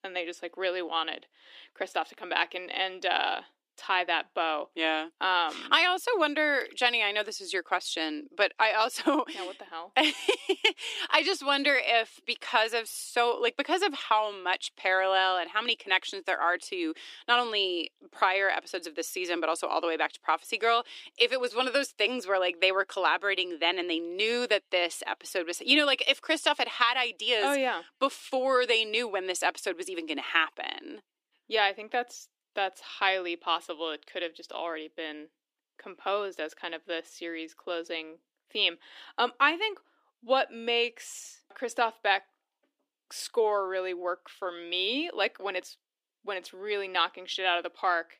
And they just, like, really wanted Christoph to come back and, and, uh, tie that bow. Yeah. Um I also wonder Jenny, I know this is your question, but I also Yeah, what the hell? I just wonder if because of so like because of how much parallel and how many connections there are to not only prior episodes of this season but also all the way back to Prophecy Girl, if it was one of those things where like they were collaborating then and they knew that this episode was you know like if Christoph had had ideas oh, yeah. before they knew when this episode was even going to happen. Yeah, I think that's that's highly possible. It could have just already been composed as kind of the series closing theme. Um, I think what makes Christoph Beck score really work for me, like when it's when it's really knocking shit out of the park.